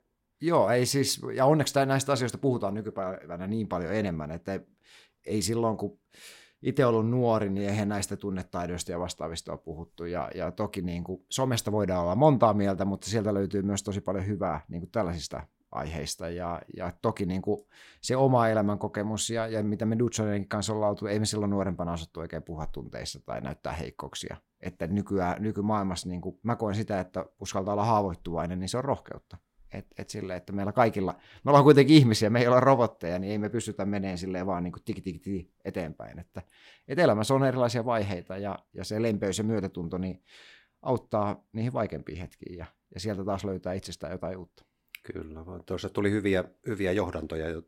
Joo, ei siis, ja onneksi näistä asioista puhutaan nykypäivänä niin paljon enemmän, että ei, ei silloin kun itse ollut nuori, niin eihän näistä tunnetaidoista ja vastaavista ole puhuttu. Ja, ja toki niin kuin, somesta voidaan olla montaa mieltä, mutta sieltä löytyy myös tosi paljon hyvää niin kuin tällaisista aiheista. Ja, ja toki niin se oma elämän kokemus ja, ja, mitä me Dutsonenkin kanssa ollaan oltu, ei me silloin nuorempana asuttu oikein puhua tunteissa tai näyttää heikkouksia. Että nykyä, nykymaailmassa niin mä koen sitä, että uskaltaa olla haavoittuvainen, niin se on rohkeutta. Et, et sille, että meillä kaikilla, me ollaan kuitenkin ihmisiä, me ei ole robotteja, niin ei me pystytä meneen silleen vaan niin tiki, tiki, tiki eteenpäin. Että et elämässä on erilaisia vaiheita ja, ja se lempeys ja myötätunto niin auttaa niihin vaikeampiin hetkiin ja, ja sieltä taas löytää itsestään jotain uutta. Kyllä, vaan tuossa tuli hyviä, hyviä johdantoja jo